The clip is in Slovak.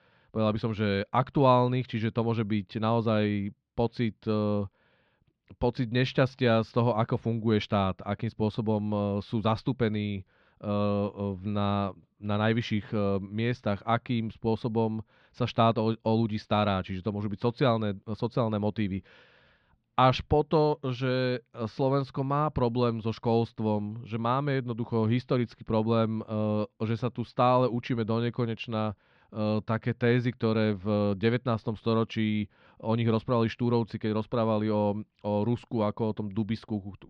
povedal by som, že aktuálnych, čiže to môže byť naozaj pocit, pocit nešťastia z toho, ako funguje štát, akým spôsobom sú zastúpení, na, na najvyšších miestach, akým spôsobom sa štát o, o ľudí stará. Čiže to môžu byť sociálne, sociálne motívy. Až po to, že Slovensko má problém so školstvom, že máme jednoducho historický problém, že sa tu stále učíme do nekonečna také tézy, ktoré v 19. storočí o nich rozprávali Štúrovci, keď rozprávali o, o Rusku ako o tom dubisku,